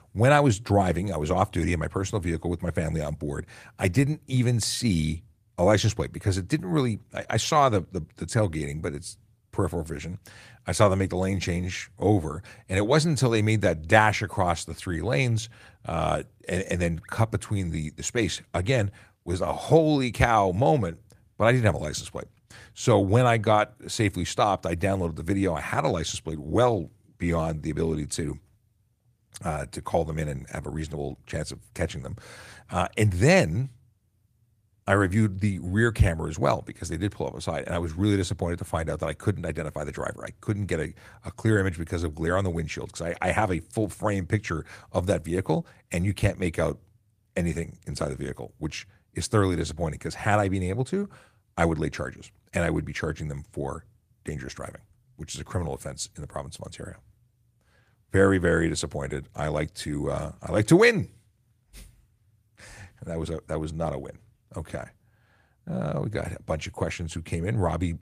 when I was driving, I was off duty in my personal vehicle with my family on board. I didn't even see a license plate because it didn't really. I, I saw the, the, the tailgating, but it's peripheral vision. I saw them make the lane change over, and it wasn't until they made that dash across the three lanes, uh, and, and then cut between the, the space again. Was a holy cow moment, but I didn't have a license plate. So when I got safely stopped, I downloaded the video. I had a license plate, well beyond the ability to uh, to call them in and have a reasonable chance of catching them. Uh, and then I reviewed the rear camera as well because they did pull up aside. And I was really disappointed to find out that I couldn't identify the driver. I couldn't get a, a clear image because of glare on the windshield. Because I, I have a full frame picture of that vehicle, and you can't make out anything inside the vehicle, which is thoroughly disappointed because had I been able to, I would lay charges and I would be charging them for dangerous driving, which is a criminal offense in the province of Ontario. Very very disappointed. I like to uh, I like to win. that was a, that was not a win. Okay, uh, we got a bunch of questions who came in.